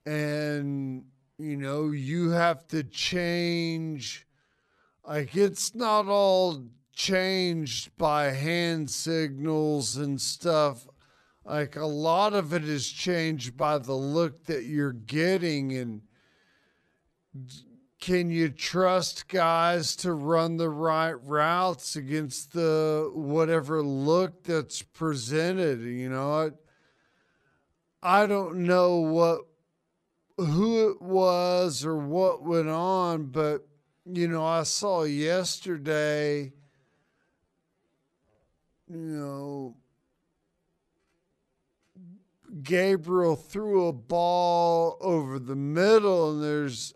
and you know you have to change like it's not all changed by hand signals and stuff like a lot of it is changed by the look that you're getting and can you trust guys to run the right routes against the whatever look that's presented? You know, I, I don't know what who it was or what went on, but you know, I saw yesterday, you know, Gabriel threw a ball over the middle and there's